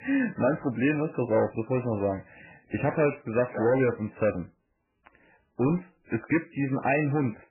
mein Problem ist, pass auf, das wollte ich noch sagen. Ich habe halt gesagt, ja. Warriors in 7. Und es gibt diesen einen Hund,